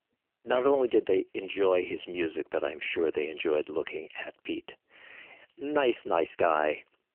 not only did they enjoy his music but i am sure they enjoyed looking at pete nice nice guy